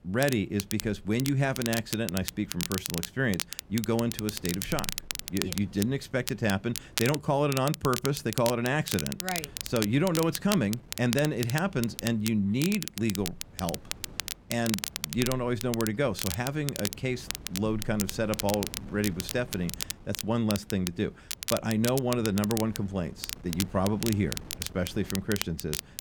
ready is because when you have an accident and I speak from personal experience, you go into a state of shock. You, you didn't expect it to happen. They don't call it an on purpose. They call it an accident. Right. So you don't know what's coming. And then it happens, and you need legal help, and you don't always know where to go. So having a case load kind of set up already with Stephanie, that's one less thing to do. But I know one of the number one complaints that you probably hear, especially from Christians, is